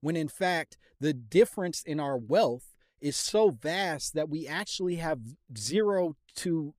when in fact the difference in our wealth is so vast that we actually have zero to